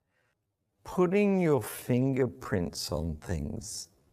Putting your fingerprints on things